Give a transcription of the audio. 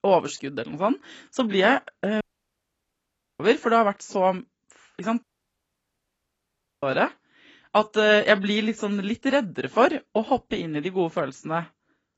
overskudd, eller noe sånt, så blir jeg, over. For det har vært så Ikke sant? året. At jeg blir litt, sånn litt reddere for å hoppe inn i de gode følelsene